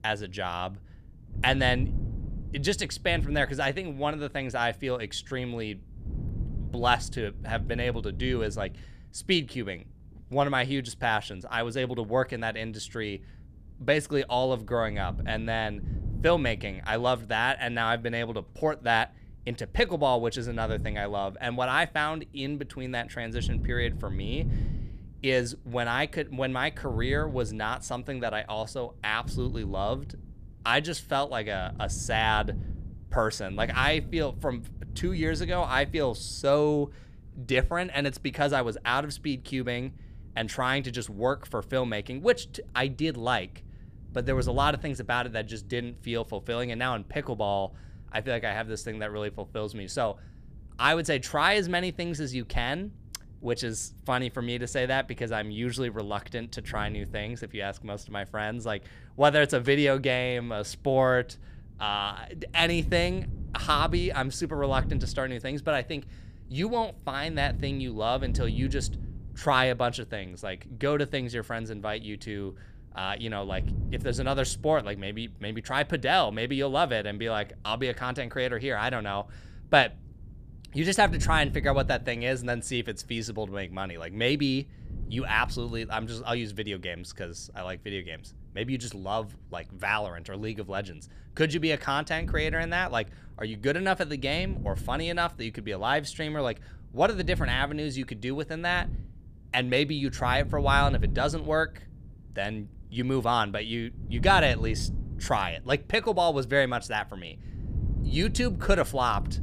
As a job, and then it just expand from there. Because I think one of the things I feel extremely blessed to have been able to do is like speed cubing, one of my hugest passions. I was able to work in that industry basically all of growing up. And then filmmaking, I loved that. And now I've been able to port that into pickleball, which is another thing I love. And what I found in between that transition period for me. Is when I could, when my career was not something that I also absolutely loved, I just felt like a, a sad person. Like I feel from two years ago, I feel so different. And it's because I was out of speed cubing and trying to just work for filmmaking, which t- I did like, but there was a lot of things about it that just didn't feel fulfilling. And now in pickleball, I feel like I have this thing that really fulfills me. So I would say try as many things as you can which is funny for me to say that because i'm usually reluctant to try new things if you ask most of my friends like whether it's a video game a sport uh, anything a hobby i'm super reluctant to start new things but i think you won't find that thing you love until you just try a bunch of things like go to things your friends invite you to uh, you know like if there's another sport like maybe maybe try padel maybe you'll love it and be like i'll be a content creator here i don't know but you just have to try and figure out what that thing is and then see if it's feasible to make money. Like, maybe you absolutely, I'm just, I'll use video games because I like video games. Maybe you just love like Valorant or League of Legends. Could you be a content creator in that? Like, are you good enough at the game or funny enough that you could be a live streamer? Like, what are the different avenues you could do within that? And maybe you try it for a while. And if it doesn't work, then you move on. But you, you gotta at least try it. Like, Pickleball was very much that for me. YouTube could have flopped